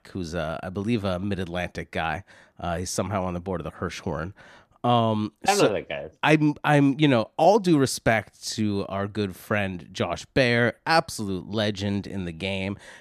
who's a, i believe a mid-atlantic guy uh, he's somehow on the board of the hirschhorn um I'm, so that guy. I'm I'm you know, all due respect to our good friend Josh Bear, absolute legend in the game.